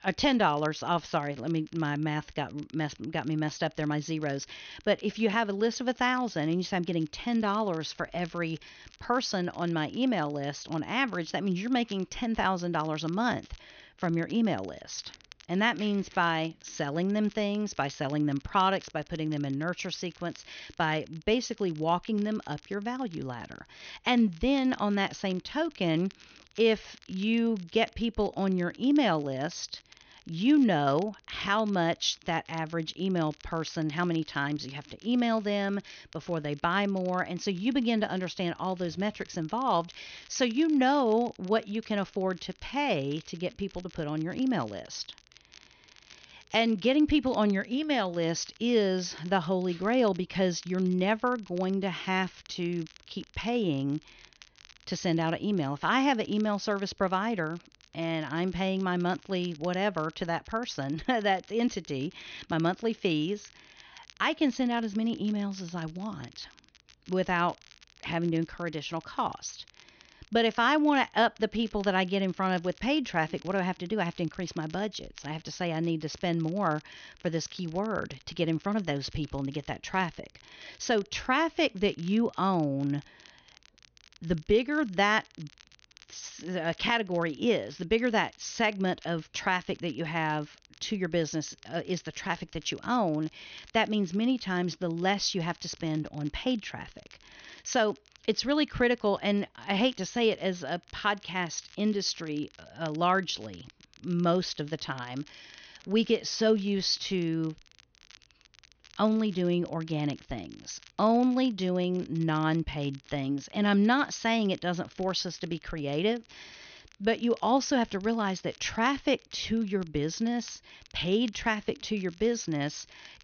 a uh, ten dollars off sorry let me my math got mess got me messed up there my zeros but if you have a list of a thousand and you say I'm getting ten dollars for every person on my email list on average that means you're making ten thousand dollars a month from your email list and that means by selling them things by selling them products by putting them in nurture sequence by basically walking them up your value ladder and then on that same token if you get people on your email list, you know how much that average email person, how many times you have to email them before they buy more. And so you begin to understand all those metrics involved. So you know what you can afford to pay to get people to put on your email list. And getting people on your email list is the holy grail because you're never going to have to keep paying to send out an email if i have an email service provider and i'm paying my monthly whatever to that person that entity my monthly fees i can send out as many emails as i want without having to incur additional cost but if i want to up the people that i get in front of with paid traffic what do i have to do i have to increase my budgets i have to say i need to spend more for this keyword to get in front of those people and to get that traffic so traffic that you own the bigger that category is, the bigger that segment of traffic that you have to your business uh, is the traffic that you own. That means many times the less you have to spend on paid traffic. So it's really critical. And I hate to say it as a podcast industry, uh, largely, most of the time, we get so used to only doing organic things, only doing non-paid things. And I'm not saying it doesn't force us to be creative, but you also have to realize that traffic to your business, paid traffic to your business